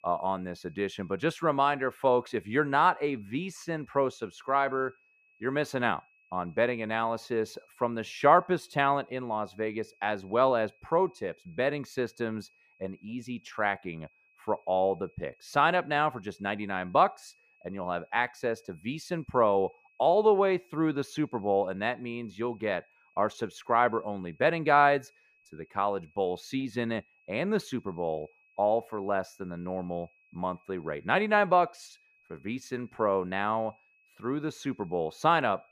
uh, on this edition but just a reminder folks if you're not a vsin pro subscriber you're missing out on betting analysis from the sharpest talent in las vegas as well as pro tips betting systems and easy tracking for all the picks sign up now for just 99 bucks and you'll have access to Veasan Pro all the way through the Super Bowl, and that means you'll get our subscriber-only betting guides to the College Bowl season and the Super Bowl, all for less than the normal monthly rate—ninety-nine bucks for Veasan Pro now through the Super Bowl. Sign up